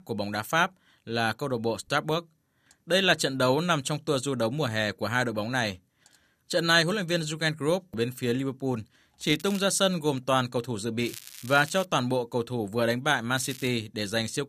của bóng đá Pháp là câu lạc bộ Strasbourg. Đây là trận đấu nằm trong tour du đấu mùa hè của hai đội bóng này. Trận này huấn luyện viên Jurgen Klopp bên phía Liverpool chỉ tung ra sân gồm toàn cầu thủ dự bị và cho toàn bộ cầu thủ vừa đánh bại Man City để giành siêu